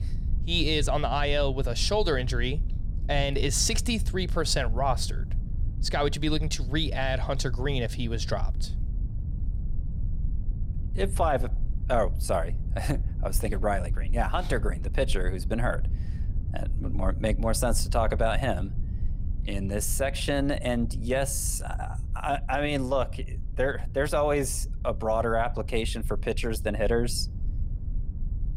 He is on the IL with a shoulder injury and is 63% rostered. Scott, would you be looking to re-add Hunter Green if he was dropped? If five, oh, sorry, I was thinking Riley Green. Yeah, Hunter Green, the pitcher who's been hurt, that would more make more sense to talk about him in this section. And yes, I, I mean, look, there, there's always a broader application for pitchers than hitters,